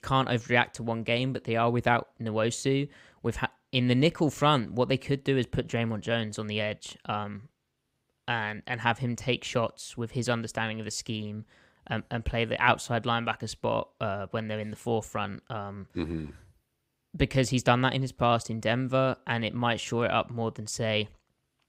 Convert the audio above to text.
can't overreact to one game, but they are without Nuosu. We've ha- in the nickel front. What they could do is put Draymond Jones on the edge, um, and and have him take shots with his understanding of the scheme, and, and play the outside linebacker spot uh, when they're in the forefront. Um, mm-hmm. Because he's done that in his past in Denver, and it might shore it up more than, say,